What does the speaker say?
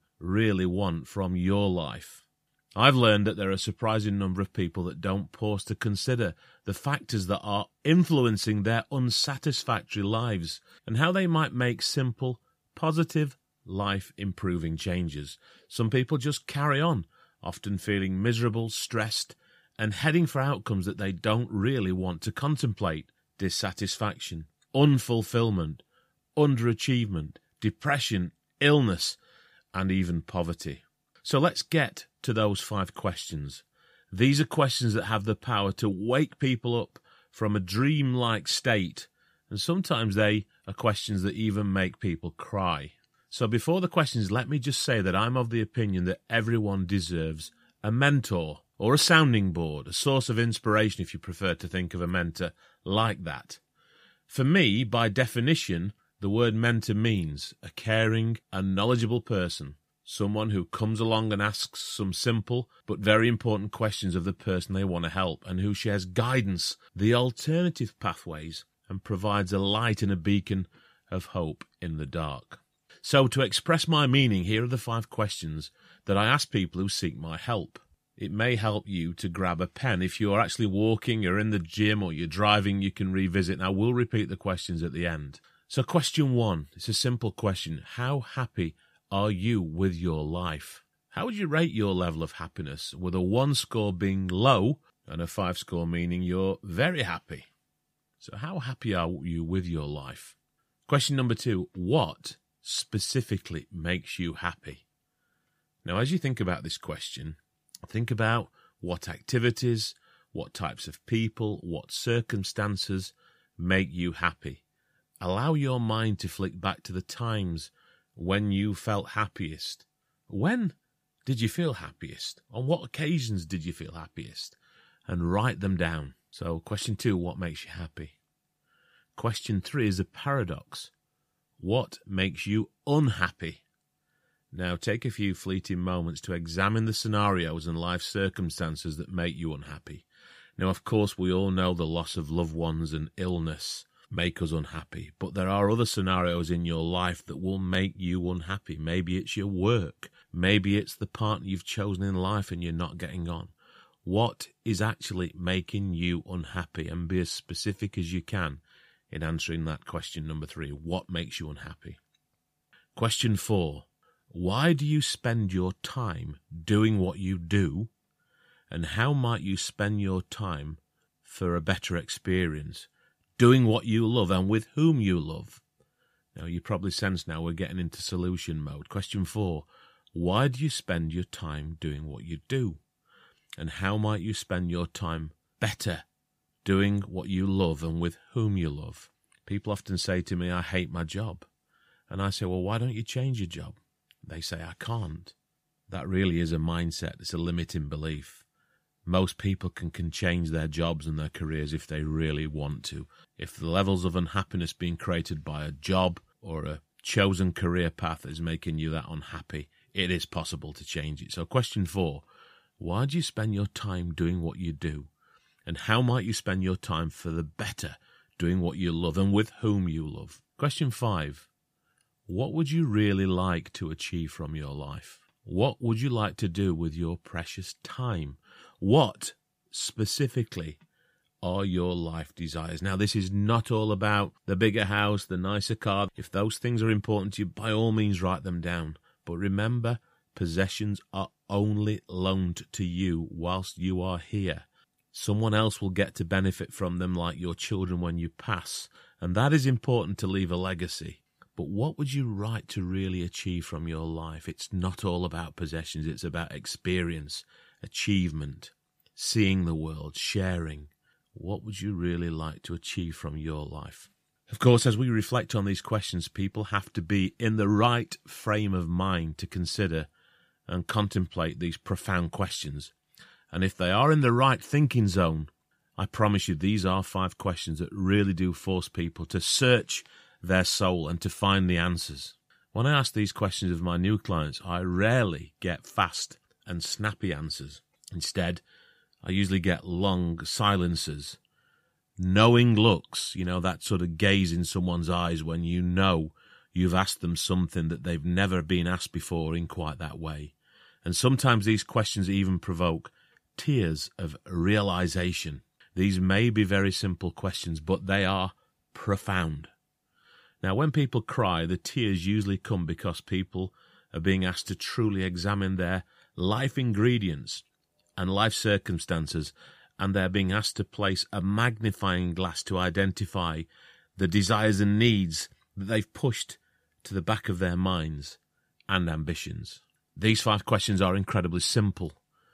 really want from your life. I've learned that there are a surprising number of people that don't pause to consider the factors that are influencing their unsatisfactory lives and how they might make simple, positive, Life improving changes. Some people just carry on, often feeling miserable, stressed, and heading for outcomes that they don't really want to contemplate dissatisfaction, unfulfillment, underachievement, depression, illness, and even poverty. So let's get to those five questions. These are questions that have the power to wake people up from a dreamlike state, and sometimes they are questions that even make people cry. So before the questions, let me just say that I'm of the opinion that everyone deserves a mentor or a sounding board, a source of inspiration if you prefer to think of a mentor like that. For me, by definition, the word mentor means a caring and knowledgeable person, someone who comes along and asks some simple but very important questions of the person they want to help and who shares guidance, the alternative pathways, and provides a light and a beacon of hope in the dark. So to express my meaning, here are the five questions that I ask people who seek my help. It may help you to grab a pen if you're actually walking, or in the gym or you're driving, you can revisit and I'll we'll repeat the questions at the end. So question one it's a simple question: How happy are you with your life? How would you rate your level of happiness with a one score being low and a five score meaning you're very happy. So how happy are you with your life? Question number two: what? Specifically makes you happy. Now, as you think about this question, think about what activities, what types of people, what circumstances make you happy. Allow your mind to flick back to the times when you felt happiest. When did you feel happiest? On what occasions did you feel happiest? And write them down. So, question two what makes you happy? Question three is a paradox. What makes you unhappy? Now, take a few fleeting moments to examine the scenarios and life circumstances that make you unhappy. Now, of course, we all know the loss of loved ones and illness make us unhappy. But there are other scenarios in your life that will make you unhappy. Maybe it's your work. Maybe it's the part you've chosen in life and you're not getting on. What is actually making you unhappy? And be as specific as you can. In answering that question number three, what makes you unhappy? Question four, why do you spend your time doing what you do? And how might you spend your time for a better experience doing what you love and with whom you love? Now you probably sense now we're getting into solution mode. Question four, why do you spend your time doing what you do? And how might you spend your time better? Doing what you love and with whom you love. People often say to me, I hate my job. And I say, Well, why don't you change your job? They say, I can't. That really is a mindset, it's a limiting belief. Most people can, can change their jobs and their careers if they really want to. If the levels of unhappiness being created by a job or a chosen career path is making you that unhappy, it is possible to change it. So, question four Why do you spend your time doing what you do? And how might you spend your time for the better doing what you love and with whom you love? Question five What would you really like to achieve from your life? What would you like to do with your precious time? What specifically are your life desires? Now, this is not all about the bigger house, the nicer car. If those things are important to you, by all means, write them down. But remember, possessions are only loaned to you whilst you are here someone else will get to benefit from them like your children when you pass and that is important to leave a legacy but what would you write to really achieve from your life it's not all about possessions it's about experience achievement seeing the world sharing what would you really like to achieve from your life of course as we reflect on these questions people have to be in the right frame of mind to consider and contemplate these profound questions and if they are in the right thinking zone, I promise you these are five questions that really do force people to search their soul and to find the answers. When I ask these questions of my new clients, I rarely get fast and snappy answers. Instead, I usually get long silences, knowing looks, you know, that sort of gaze in someone's eyes when you know you've asked them something that they've never been asked before in quite that way. And sometimes these questions even provoke. Tears of realization. These may be very simple questions, but they are profound. Now, when people cry, the tears usually come because people are being asked to truly examine their life ingredients and life circumstances, and they're being asked to place a magnifying glass to identify the desires and needs that they've pushed to the back of their minds and ambitions. These five questions are incredibly simple.